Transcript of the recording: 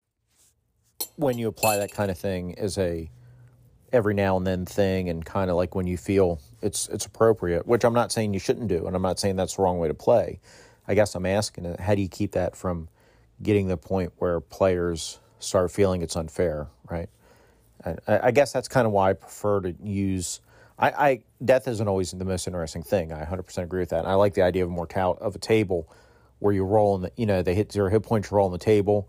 when you apply that kind of thing as a every now and then thing and kind of like when you feel it's it's appropriate, which I'm not saying you shouldn't do, and I'm not saying that's the wrong way to play. I guess I'm asking how do you keep that from getting the point where players start feeling it's unfair, right? And I guess that's kind of why I prefer to use I, – I death isn't always the most interesting thing. I 100% agree with that. And I like the idea of a more t- – of a table – where you' roll on you know they hit zero hit points you roll on the table